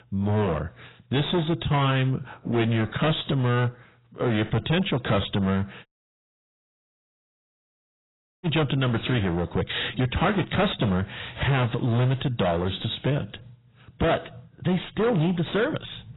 more this is a time when your customer or your potential customer me jump to number three here real quick your target customer have limited dollars to spend but they still need the service